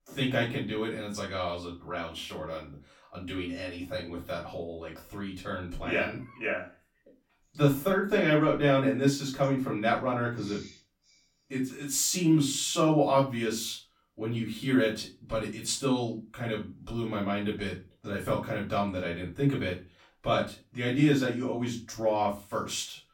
think I can do it. And it's like, oh, I was a round short on, on doing anything with that whole like three turn plan. Yeah. yeah. The third thing I wrote down, and this is coming from Netrunner, because it, it it seems so obvious when you hear it, but it still kind of blew my mind a bit. That I felt kind of dumb that I didn't think of it. But the idea is that you always draw first.